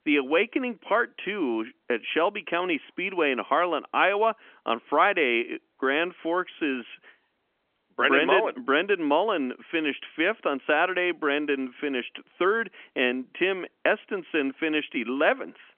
the awakening part two at Shelby County Speedway in Harland Iowa on Friday Grand Forks is. Brendan, brendan, mullen. brendan mullen finished fifth on saturday brendan finished third and tim estenson finished 11th